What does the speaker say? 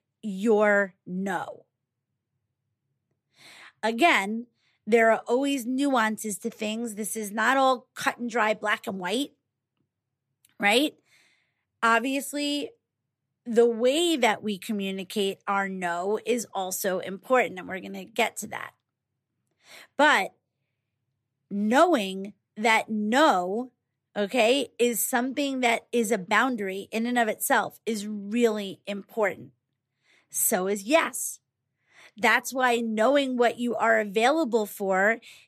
your no. Again, there are always nuances to things. This is not all cut and dry, black and white, right? Obviously, the way that we communicate our no is also important, and we're gonna get to that. But knowing. That no, okay, is something that is a boundary in and of itself is really important. So is yes. That's why knowing what you are available for